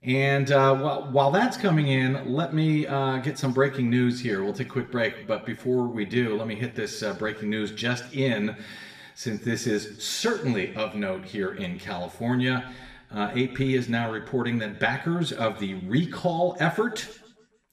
and uh, while, while that's coming in let me uh, get some breaking news here we'll take a quick break but before we do let me hit this uh, breaking news just in since this is certainly of note here in california uh, ap is now reporting that backers of the recall effort